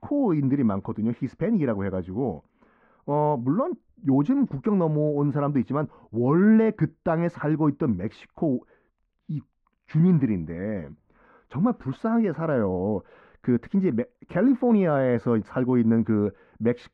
많거든요. 히스패닉이라고 해가지고, 어 물론 요즘 국경 넘어 온 사람도 있지만 원래 그 땅에 살고 있던 멕시코 이 주민들인데 정말 불쌍하게 살아요. 그 특히 이제 캘리포니아에서 살고 있는 그